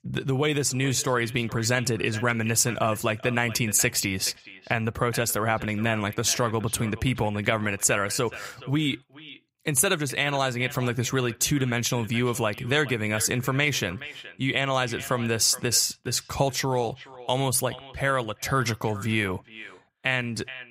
the way this news story is being presented is reminiscent of like the 1960s. And the protests that were happening then, like the struggle between the people and the government, et cetera. So we, instead of just analyzing it from like this really two dimensional view of like they're giving us information, you analyze it from this this this cultural almost like paraliturgical view. And